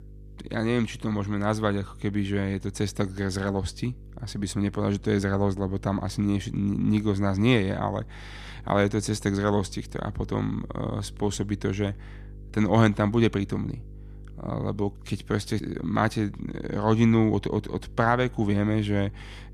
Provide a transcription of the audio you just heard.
Ja neviem, či to môžeme nazvať ako keby, že je to cesta k zrelosti. Asi by som nepovedal, že to je zrelosť, lebo tam asi nikto z nás nie je, ale, ale je to cesta k zrelosti, ktorá potom spôsobí to, že ten oheň tam bude prítomný. Lebo keď proste máte rodinu od, od, od Práveku vieme, že,